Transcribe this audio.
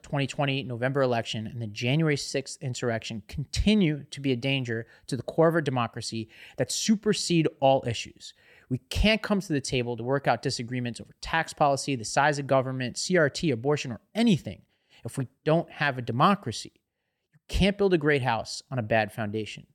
November election and the January 6th insurrection continue to be a danger to the core of our democracy that supersede all issues. We can't come to the table to work out disagreements over tax policy, the size of government, CRT, abortion, or anything if we don't have a democracy. You can't build a great house on a bad foundation.